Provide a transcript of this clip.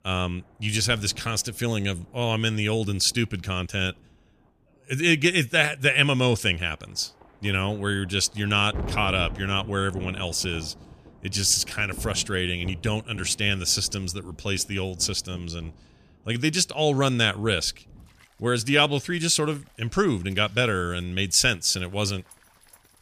um, you just have this constant feeling of oh i'm in the old and stupid content it, it, it, the, the mmo thing happens you know where you're just you're not caught up you're not where everyone else is it just is kind of frustrating and you don't understand the systems that replace the old systems and like they just all run that risk whereas diablo 3 just sort of improved and got better and made sense and it wasn't